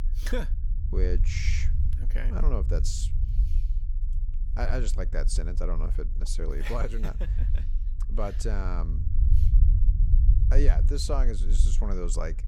which okay. I don't know if that's. I, I just like that sentence. I don't know if it necessarily applies or not, but um, yeah, this song is, is just one of those like,